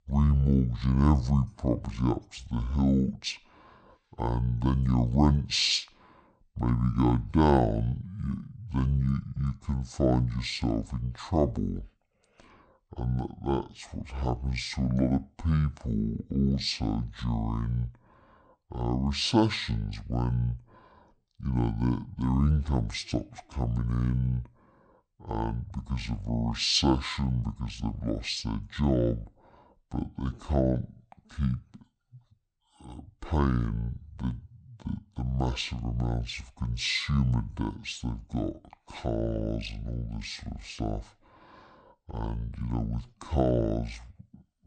remortgaging every property up to the hilt and then your rents maybe go down, you, then you, you can find yourself in trouble. And that's what happens to a lot of people, also during uh, recessions, when you know their, their income stops coming in, and because of a recession, because they've lost their job, but they can't keep uh, paying the, the the massive amounts of consumer debts they've got, cars and all this sort of stuff. And you know, with cars,